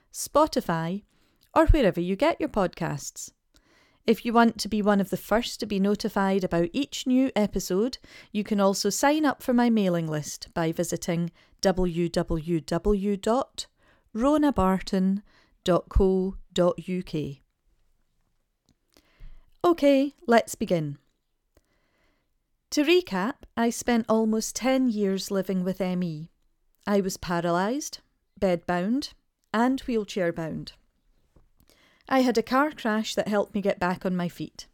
Spotify, or wherever you get your podcasts. If you want to be one of the first to be notified about each new episode, you can also sign up for my mailing list by visiting www.ronabarton.co.uk. OK, let's begin to recap i spent almost 10 years living with me i was paralysed bedbound and wheelchair bound i had a car crash that helped me get back on my feet